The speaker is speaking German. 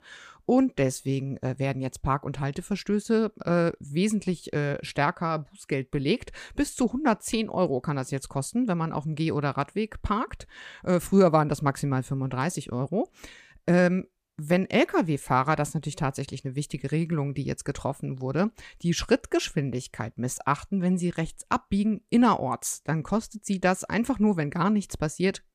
und deswegen äh, werden jetzt Park- und Halteverstöße äh, wesentlich äh, stärker Bußgeld belegt. Bis zu 110 Euro kann das jetzt kosten, wenn man auf dem Geh- oder Radweg parkt. Äh, früher waren das maximal 35 Euro. Ähm, wenn LKW-Fahrer, das ist natürlich tatsächlich eine wichtige Regelung, die jetzt getroffen wurde, die Schrittgeschwindigkeit missachten, wenn sie rechts abbiegen innerorts, dann kostet sie das einfach nur, wenn gar nichts passiert,